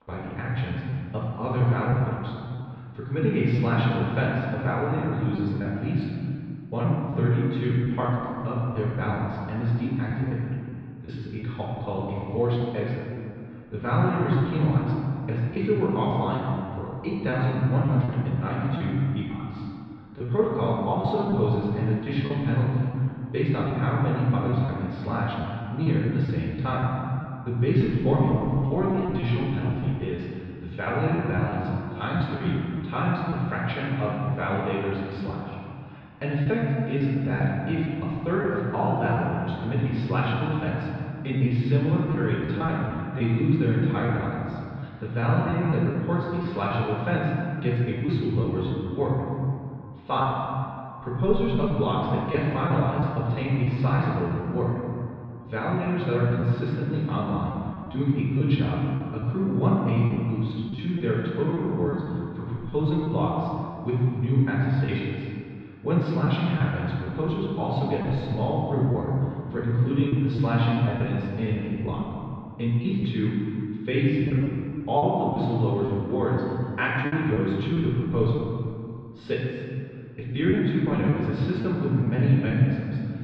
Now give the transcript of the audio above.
by the actions of other validators. For committing a slashable offense, a validator loses at least 132 parts of their balance and is deactivated. This is a call called a forced exit. The validator is penalized as if it were offline for 8192 epochs. The protocol also imposes an additional penalty. Based on how many others have been slashed near the same time. The basic formula for the additional penalty is the validator balance times three times the fraction of validators slashed. An effect is that if a third of all validators commit a slashable offense in a similar period of time, they lose their entire balance. The validator that reports a slashable offense gets a whistleblower's reward. 5. Proposers of blocks that get finalized obtain a sizable reward. Validators that are consistently online, doing a good job, accrue one-eighth boost to their total rewards for proposing blocks with new attestations. When slashing happens, proposers also get a small reward for including the slashing evidence in a block. In ETH2, phase 0, all of the whistleblowers' rewards actually goes to the proposer. 6. Ethereum 2.0 is a system with many mechanisms,